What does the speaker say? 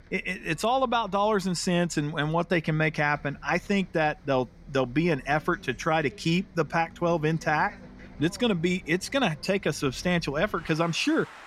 it, it, it's all about dollars and cents and, and what they can make happen i think that they'll they'll be an effort to try to keep the pac 12 intact it's going to be it's going to take a substantial effort because i'm sure